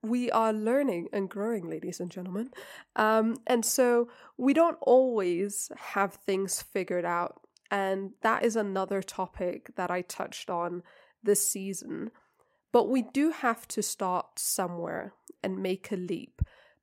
We are learning and growing, ladies and gentlemen. Um, and so we don't always have things figured out. And that is another topic that I touched on this season. But we do have to start somewhere and make a leap.